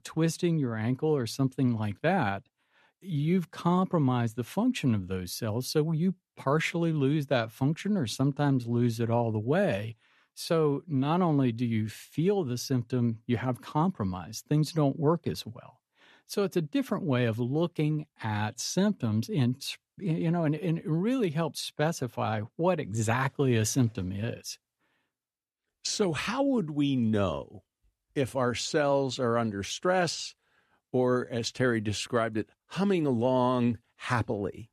twisting your ankle or something like that, you've compromised the function of those cells so you partially lose that function or sometimes lose it all the way so not only do you feel the symptom you have compromised things don't work as well so it's a different way of looking at symptoms and you know and, and it really helps specify what exactly a symptom is so how would we know if our cells are under stress or as terry described it humming along happily